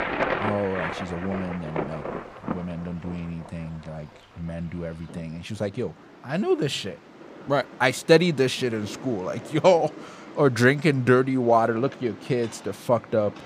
oh like she's a woman and like women don't do anything like men do everything and she was like yo I knew this shit Right. I studied this shit in school. Like, yo, or drinking dirty water. Look at your kids. They're fucked up.